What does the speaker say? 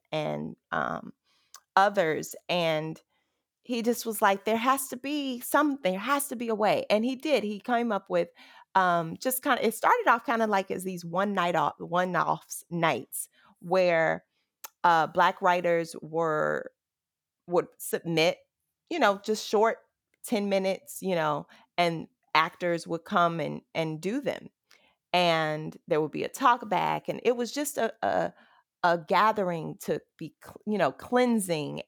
and um, others, and he just was like, "There has to be something. There has to be a way." And he did. He came up with um, just kind of. It started off kind of like as these one night off, one offs nights where uh, black writers were would submit, you know, just short ten minutes, you know, and actors would come and and do them and there would be a talk back and it was just a a, a gathering to be you know cleansing